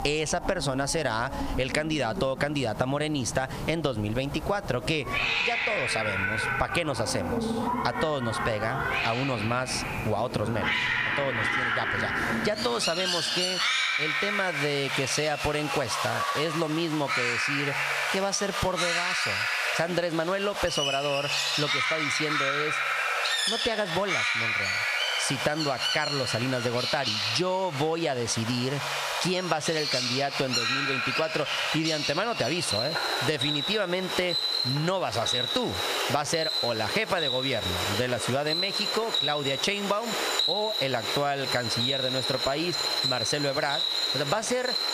esa persona será el candidato o candidata morenista en 2024, que ya todos sabemos para qué nos hacemos, a todos nos pega, a unos más o a otros menos, a todos nos tiene, ya pues ya, ya todos sabemos que el tema de que sea por encuesta es lo mismo que decir que va a ser por dedazo. O sea, Andrés Manuel López Obrador lo que está diciendo es: no te hagas bolas, Monreal, citando a Carlos Salinas de Gortari. Yo voy a decidir quién va a ser el candidato en 2024. Y de antemano te aviso, ¿eh? definitivamente no vas a ser tú. Va a ser o la jefa de gobierno de la Ciudad de México, Claudia Chainbaum, o el actual canciller de nuestro país, Marcelo Ebrard. O sea, va a ser